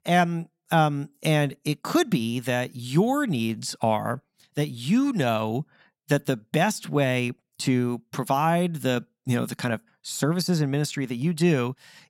and um, and it could be that your needs are that you know that the best way to provide the you know the kind of services and ministry that you do